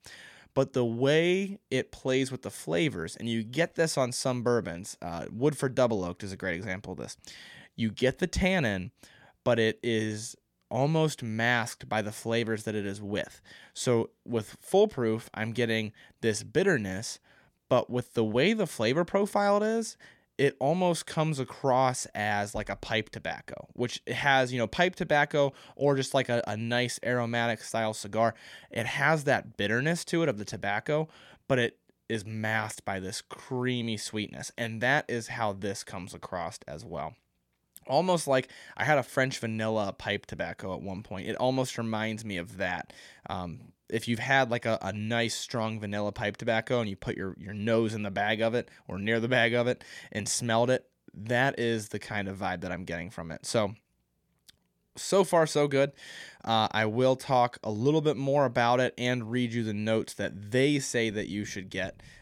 But the way it plays with the flavors, and you get this on some bourbons. Uh, Woodford Double Oaked is a great example of this. You get the tannin, but it is almost masked by the flavors that it is with so with foolproof i'm getting this bitterness but with the way the flavor profile it is it almost comes across as like a pipe tobacco which has you know pipe tobacco or just like a, a nice aromatic style cigar it has that bitterness to it of the tobacco but it is masked by this creamy sweetness and that is how this comes across as well Almost like I had a French vanilla pipe tobacco at one point. It almost reminds me of that. Um, if you've had like a, a nice, strong vanilla pipe tobacco and you put your, your nose in the bag of it or near the bag of it and smelled it, that is the kind of vibe that I'm getting from it. So, so far, so good. Uh, I will talk a little bit more about it and read you the notes that they say that you should get